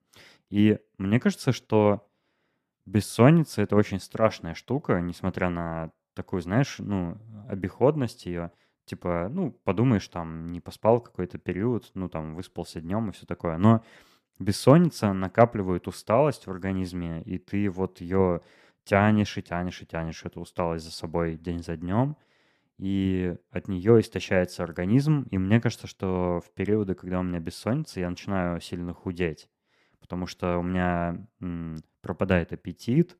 И мне кажется, что бессонница это очень страшная штука, несмотря на такую, знаешь, ну, обиходность ее. Типа, ну, подумаешь, там, не поспал какой-то период, ну, там, выспался днем и все такое. Но бессонница накапливает усталость в организме, и ты вот ее тянешь и тянешь и тянешь эту усталость за собой день за днем, и от нее истощается организм. И мне кажется, что в периоды, когда у меня бессонница, я начинаю сильно худеть, потому что у меня м- пропадает аппетит,